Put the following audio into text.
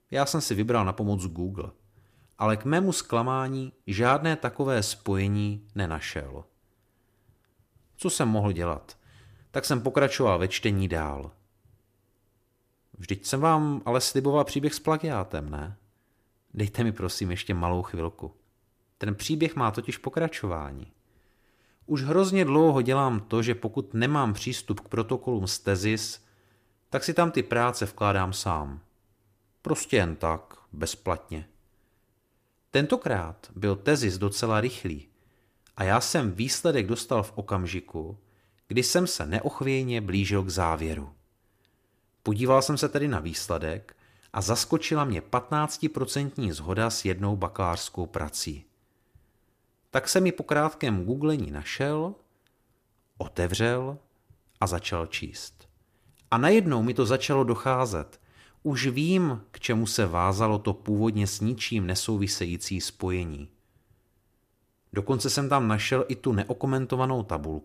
já jsem si vybral na pomoc Google, ale k mému zklamání žádné takové spojení nenašel. Co jsem mohl dělat? Tak jsem pokračoval ve čtení dál. Vždyť jsem vám ale sliboval příběh s plagiátem, ne? Dejte mi prosím ještě malou chvilku. Ten příběh má totiž pokračování. Už hrozně dlouho dělám to, že pokud nemám přístup k protokolům Stezis, tak si tam ty práce vkládám sám. Prostě jen tak, bezplatně. Tentokrát byl tezis docela rychlý, a já jsem výsledek dostal v okamžiku, kdy jsem se neochvějně blížil k závěru. Podíval jsem se tedy na výsledek a zaskočila mě 15% zhoda s jednou bakalářskou prací. Tak jsem mi po krátkém googlení našel, otevřel a začal číst. A najednou mi to začalo docházet. Už vím, k čemu se vázalo to původně s ničím nesouvisející spojení. Dokonce jsem tam našel i tu neokomentovanou